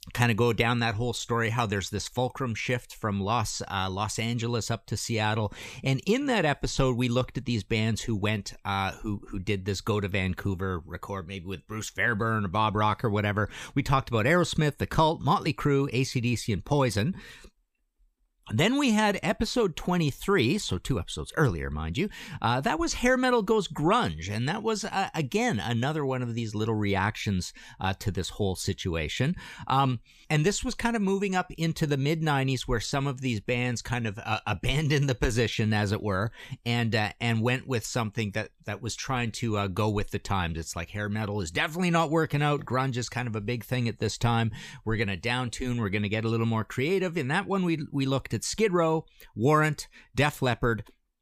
um, kind of go down that whole story how there's this fulcrum shift from Los uh, Los Angeles up to Seattle. And in that episode, we looked at these bands who went, uh, who, who did this go to Vancouver record, maybe with Bruce Fairburn or Bob Rock or whatever. We talked about Aerosmith, The Cult, Motley Crue, ACDC, and Poison. Then we had episode 23, so two episodes earlier, mind you. Uh, that was Hair Metal Goes Grunge. And that was, uh, again, another one of these little reactions uh, to this whole situation. Um, and this was kind of moving up into the mid 90s, where some of these bands kind of uh, abandoned the position, as it were, and uh, and went with something that, that was trying to uh, go with the times. It's like hair metal is definitely not working out. Grunge is kind of a big thing at this time. We're going to down tune. We're going to get a little more creative. In that one, we, we looked at skid row warrant def leppard